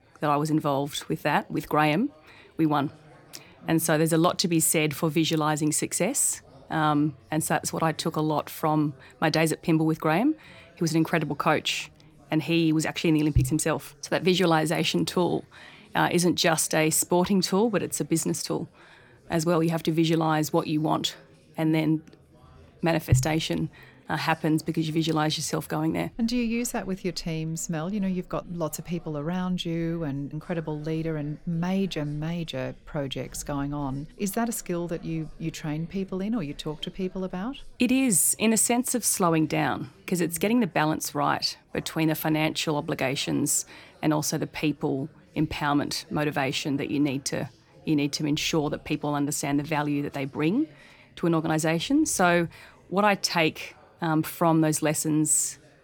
that I was involved with that, with Graham, we won. Mm-hmm. And so there's a lot to be said for visualising success. Um, and so that's what I took a lot from my days at Pimble with Graham. He was an incredible coach, and he was actually in the Olympics himself. So that visualisation tool uh, isn't just a sporting tool, but it's a business tool. As well, you have to visualize what you want, and then manifestation uh, happens because you visualize yourself going there. And do you use that with your team, Mel? You know, you've got lots of people around you, and incredible leader, and in major, major projects going on. Is that a skill that you you train people in, or you talk to people about? It is, in a sense, of slowing down because it's getting the balance right between the financial obligations and also the people empowerment, motivation that you need to. You need to ensure that people understand the value that they bring to an organisation. So, what I take um, from those lessons